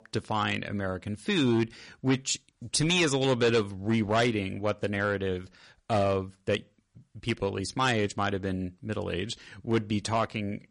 define American food, which to me is a little bit of rewriting what the narrative of that people at least my age might have been middle-aged would be talking